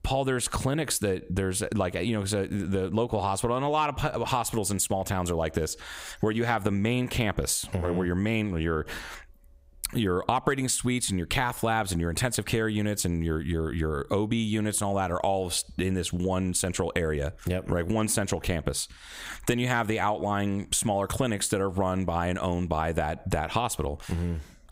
Paul there's clinics that there's like you know the, the local hospital and a lot of hospitals in small towns are like this where you have the main campus mm-hmm. where, where your main where your your operating suites and your cath labs and your intensive care units and your your your ob units and all that are all in this one central area yep. right one central campus then you have the outlying smaller clinics that are run by and owned by that that hospital